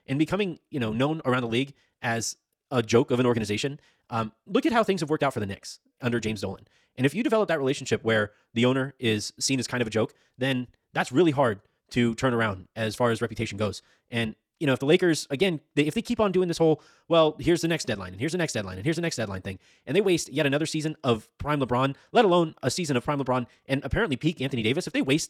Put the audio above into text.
and becoming, you know, known around the league as a joke of an organization. Um, look at how things have worked out for the Knicks under James Dolan. And if you develop that relationship where the owner is seen as kind of a joke, then that's really hard to turn around as far as reputation goes. And you know, if the Lakers again, they if they keep on doing this whole, well, here's the next deadline and here's the next deadline and here's the next deadline thing, and they waste yet another season of prime LeBron, let alone a season of prime LeBron and apparently peak Anthony Davis, if they waste